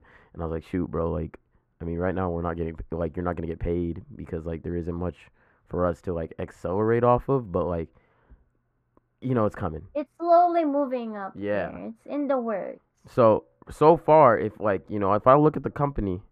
And I was like, "Shoot, bro. Like, I mean, right now we're not getting like you're not gonna get paid because like there isn't much for us to like accelerate off of, but like." you know it's coming it's slowly moving up yeah there. it's in the works. so so far if like you know if i look at the company